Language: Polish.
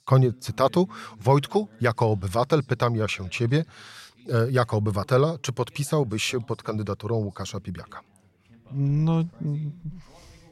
Koniec cytatu. Wojtku, jako obywatel pytam ja się ciebie, jako obywatela, czy podpisałbyś się pod kandydaturą Łukasza Piebiaka? No...